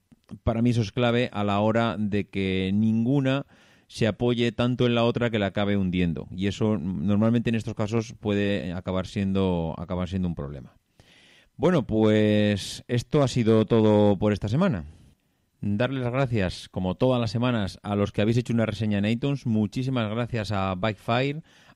para mí, eso es clave a la hora de que ninguna se apoye tanto en la otra que la acabe hundiendo. Y eso normalmente en estos casos puede acabar siendo, acabar siendo un problema. Bueno, pues esto ha sido todo por esta semana. Darles las gracias, como todas las semanas, a los que habéis hecho una reseña en iTunes. Muchísimas gracias a Bikefire,